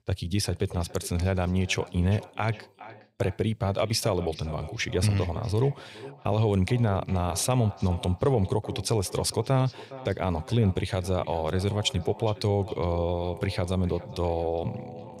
takých 10-15% hľadám niečo iné, ak pre prípad, aby stále bol ten vankúšik. ja som hmm. toho názoru, ale hovorím, keď na, na samom tnom, tom prvom kroku to celé stroskotá, tak áno, klient prichádza o rezervačný poplatok, e, prichádzame do, do